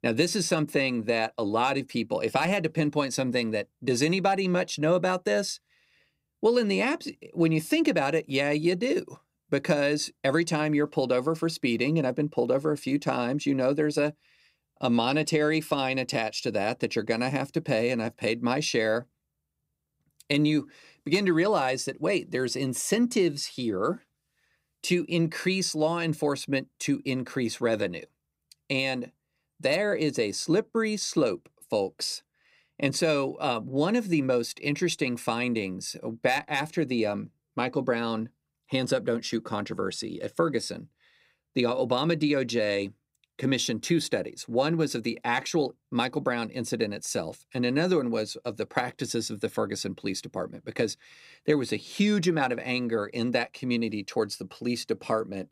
Now, this is something that a lot of people, if I had to pinpoint something that does anybody much know about this? Well, in the apps, when you think about it, yeah, you do. Because every time you're pulled over for speeding, and I've been pulled over a few times, you know, there's a, a monetary fine attached to that that you're going to have to pay, and I've paid my share. And you begin to realize that, wait, there's incentives here to increase law enforcement, to increase revenue. And there is a slippery slope, folks. And so, uh, one of the most interesting findings oh, ba- after the um, Michael Brown hands up, don't shoot controversy at Ferguson, the uh, Obama DOJ. Commissioned two studies. One was of the actual Michael Brown incident itself, and another one was of the practices of the Ferguson Police Department, because there was a huge amount of anger in that community towards the police department